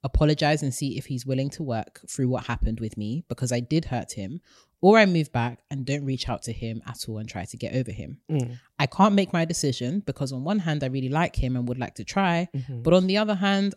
apologize and see if he's willing to work through what happened with me because I did hurt him or I move back and don't reach out to him at all and try to get over him. Mm. I can't make my decision because on one hand I really like him and would like to try, mm-hmm. but on the other hand